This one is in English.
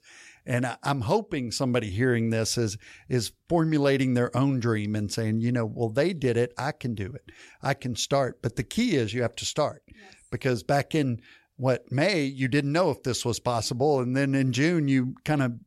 And I'm hoping somebody hearing this is, is formulating their own dream and saying, you know, well, they did it. I can do it. I can start. But the key is you have to start yes. because back in, what May, you didn't know if this was possible. And then in June, you kind of